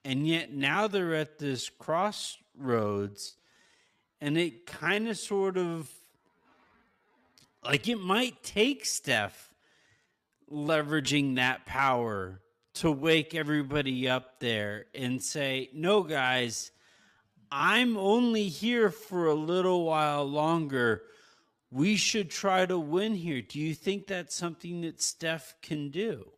And yet now they're at this crossroads, and it kind of sort of like it might take Steph leveraging that power to wake everybody up there and say, No, guys, I'm only here for a little while longer. We should try to win here. Do you think that's something that Steph can do?